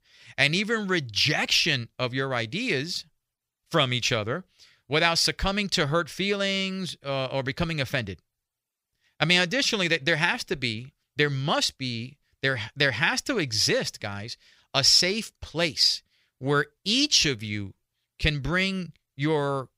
and even rejection of your ideas from each other without succumbing to hurt feelings uh, or becoming offended I mean additionally there has to be there must be there there has to exist guys a safe place where each of you can bring your